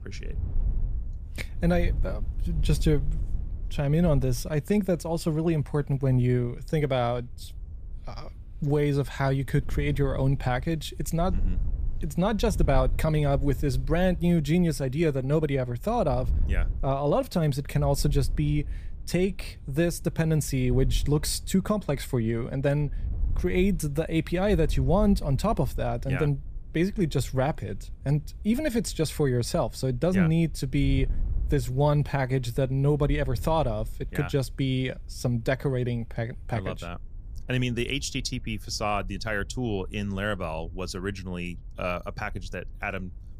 and i uh, just to chime in on this i think that's also really important when you think about uh, ways of how you could create your own package it's not mm-hmm. it's not just about coming up with this brand new genius idea that nobody ever thought of yeah uh, a lot of times it can also just be Take this dependency, which looks too complex for you, and then create the API that you want on top of that, and yeah. then basically just wrap it. And even if it's just for yourself, so it doesn't yeah. need to be this one package that nobody ever thought of, it yeah. could just be some decorating pack- package. I love that. And I mean, the HTTP facade, the entire tool in Laravel was originally uh, a package that Adam.